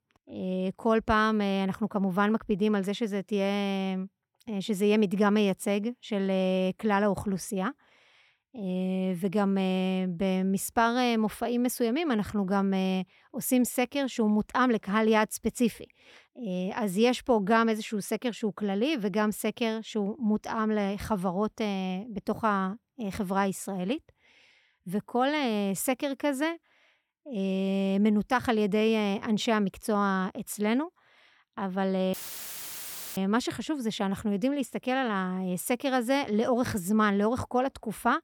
כל פעם אנחנו כמובן מקפידים על זה שזה, תהיה, שזה יהיה מדגם מייצג של כלל האוכלוסייה. וגם במספר מופעים מסוימים אנחנו גם עושים סקר שהוא מותאם לקהל יעד ספציפי. אז יש פה גם איזשהו סקר שהוא כללי וגם סקר שהוא מותאם לחברות בתוך החברה הישראלית. וכל סקר כזה, מנותח על ידי אנשי המקצוע אצלנו, אבל מה שחשוב זה שאנחנו יודעים להסתכל על הסקר הזה לאורך זמן, לאורך כל התקופה,